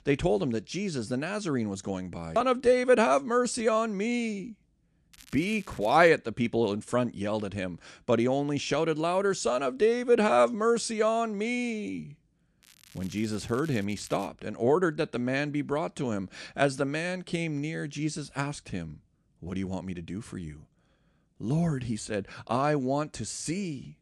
They told him that Jesus the Nazarene was going by. Son of David, have mercy on me! Be quiet, the people in front yelled at him. But he only shouted louder Son of David, have mercy on me! When Jesus heard him, he stopped and ordered that the man be brought to him. As the man came near, Jesus asked him, What do you want me to do for you? Lord, he said, I want to see.